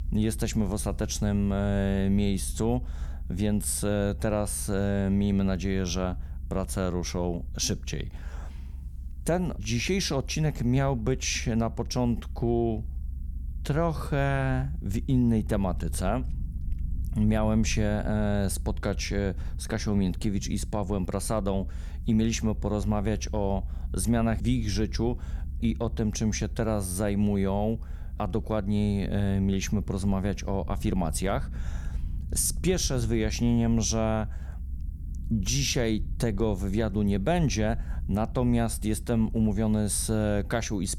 jesteśmy w ostatecznym miejscu, więc teraz miejmy nadzieję, że prace ruszą szybciej. Ten dzisiejszy odcinek miał być na początku trochę w innej tematyce. Miałem się spotkać z Kasią Miętkiewicz i z Pawłem Prasadą i mieliśmy porozmawiać o zmianach w ich życiu. I o tym, czym się teraz zajmują, a dokładniej mieliśmy porozmawiać o afirmacjach. Spieszę z wyjaśnieniem, że dzisiaj tego wywiadu nie będzie, natomiast jestem umówiony z Kasią i z